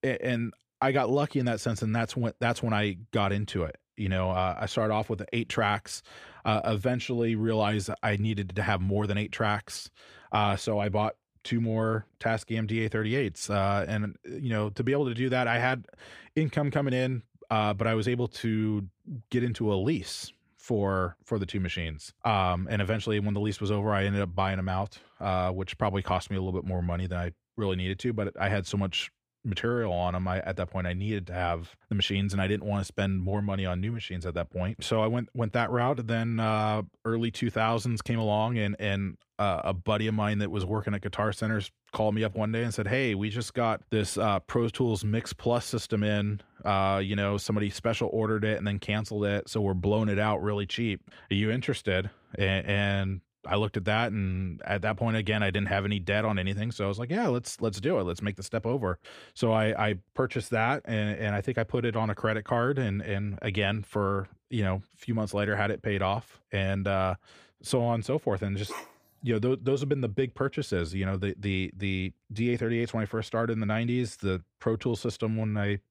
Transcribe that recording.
And I got lucky in that sense. And that's when, that's when I got into it. You know, uh, I started off with eight tracks, uh, eventually realized I needed to have more than eight tracks. Uh, so I bought, Two more Task AMD 38s uh, and you know to be able to do that, I had income coming in, uh, but I was able to get into a lease for for the two machines. Um, and eventually, when the lease was over, I ended up buying them out, uh, which probably cost me a little bit more money than I really needed to. But I had so much material on them i at that point i needed to have the machines and i didn't want to spend more money on new machines at that point so i went went that route then uh, early 2000s came along and and uh, a buddy of mine that was working at guitar centers called me up one day and said hey we just got this uh, pro tools mix plus system in uh, you know somebody special ordered it and then canceled it so we're blowing it out really cheap are you interested and, and i looked at that and at that point again i didn't have any debt on anything so i was like yeah let's let's do it let's make the step over so i i purchased that and, and i think i put it on a credit card and and again for you know a few months later had it paid off and uh so on and so forth and just you know th- those have been the big purchases. You know the the, the Da38 when I first started in the 90s, the Pro Tools system when I